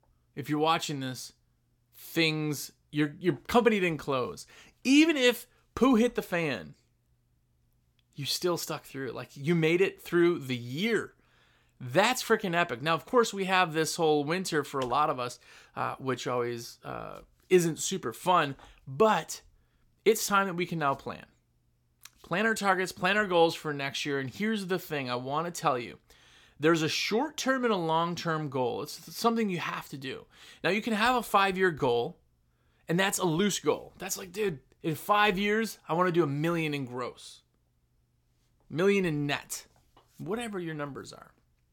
if you're watching this, things your your company didn't close. Even if poo hit the fan, you still stuck through it. Like you made it through the year. That's freaking epic. Now, of course, we have this whole winter for a lot of us, uh, which always uh, isn't super fun. But it's time that we can now plan plan our targets plan our goals for next year and here's the thing i want to tell you there's a short term and a long term goal it's something you have to do now you can have a five year goal and that's a loose goal that's like dude in five years i want to do a million in gross million in net whatever your numbers are